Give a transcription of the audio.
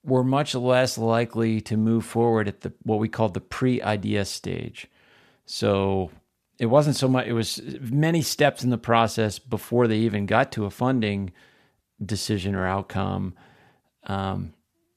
were much less likely to move forward at the what we call the pre-idea stage. So it wasn't so much; it was many steps in the process before they even got to a funding decision or outcome. Um,